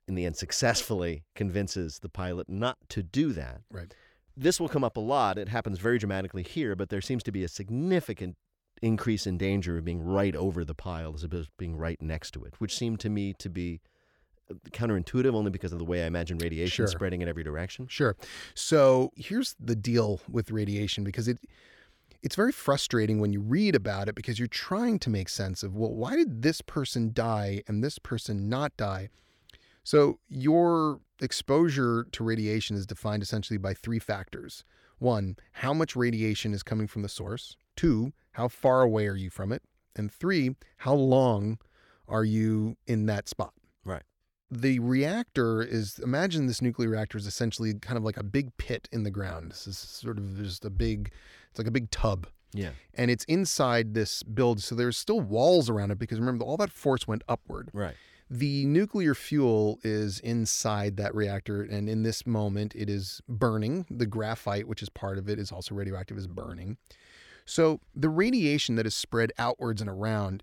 in the end, successfully convinces the pilot not to do that. Right. This will come up a lot. It happens very dramatically here, but there seems to be a significant increase in danger of being right over the pile as opposed to being right next to it, which seemed to me to be counterintuitive only because of the way I imagine radiation sure. spreading in every direction. Sure. So here's the deal with radiation, because it. It's very frustrating when you read about it because you're trying to make sense of, well, why did this person die and this person not die? So your exposure to radiation is defined essentially by three factors one, how much radiation is coming from the source? Two, how far away are you from it? And three, how long are you in that spot? The reactor is. Imagine this nuclear reactor is essentially kind of like a big pit in the ground. This is sort of just a big, it's like a big tub. Yeah. And it's inside this build. So there's still walls around it because remember, all that force went upward. Right. The nuclear fuel is inside that reactor. And in this moment, it is burning. The graphite, which is part of it, is also radioactive, is burning. So the radiation that is spread outwards and around